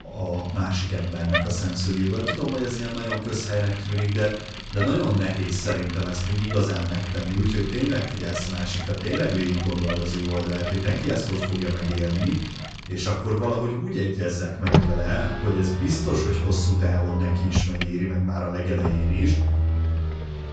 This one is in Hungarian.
a másik embernek a szemszögéből. Tudom, hogy ez ilyen nagyon közhelynek tűnik, de, de nagyon nehéz szerintem ezt úgy igazán megtenni, úgyhogy tényleg figyelsz a másikra, tényleg végig gondolod az ő oldalát, hogy neki ez hogy fogja megérni, és akkor valahogy úgy egyezzek meg vele, hogy ez biztos, hogy hosszú távon neki is megéri, meg már a legelején is,